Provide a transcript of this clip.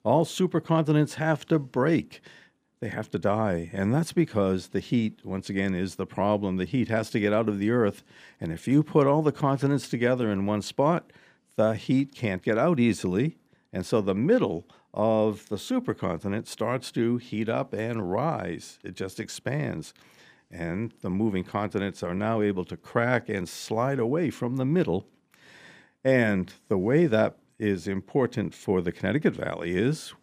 All supercontinents have to break, they have to die. And that's because the heat, once again, is the problem. The heat has to get out of the earth. And if you put all the continents together in one spot, the heat can't get out easily. And so, the middle. Of the supercontinent starts to heat up and rise. It just expands, and the moving continents are now able to crack and slide away from the middle. And the way that is important for the Connecticut Valley is